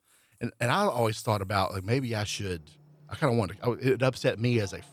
and and i always thought about like maybe i should i kind of wanted to, I, it upset me as a